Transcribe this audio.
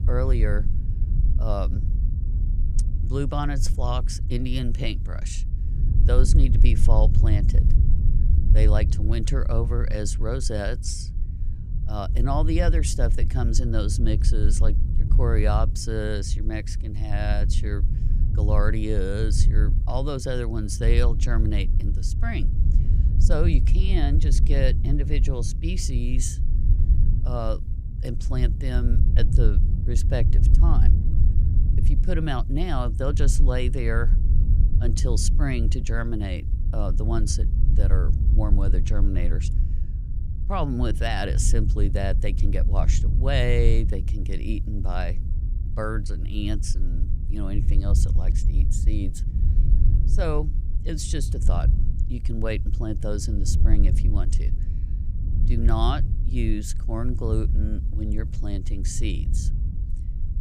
earlier. Um, Blue bonnets, phlox, Indian paintbrush. Those need to be fall planted. They like to winter over as rosettes. Uh, and all the other stuff that comes in those mixes, like your coreopsis, your Mexican hats, your galardias, your, all those other ones, they'll germinate in the spring so you can just get individual species uh, and plant them at the respective time. if you put them out now, they'll just lay there until spring to germinate uh, the ones that, that are warm weather germinators. problem with that is simply that they can get washed away, they can get eaten by birds and ants and, you know, anything else that likes to eat seeds. so it's just a thought. You can wait and plant those in the spring if you want to. Do not use corn gluten when you're planting seeds.